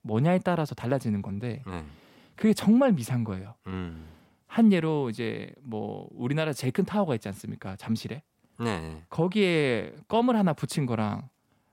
뭐냐에 따라서 달라지는 건데 음. 그게 정말 미산 거예요 음. 한 예로 이제 뭐 우리나라 제일큰타워가 있지 않습니까 잠실에? 네 거기에 껌을 하나 붙인 거랑